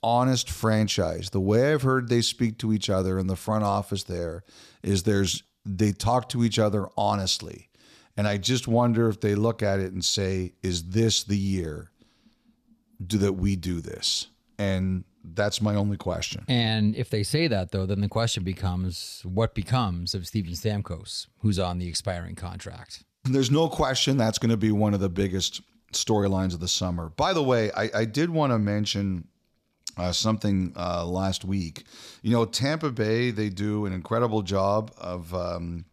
honest franchise. The way I've heard they speak to each other in the front office there is there's they talk to each other honestly. And I just wonder if they look at it and say, is this the year do that we do this? And that's my only question. And if they say that, though, then the question becomes, what becomes of Stephen Stamkos, who's on the expiring contract? There's no question that's going to be one of the biggest storylines of the summer. By the way, I, I did want to mention. Uh, something uh, last week. you know, tampa bay, they do an incredible job of um,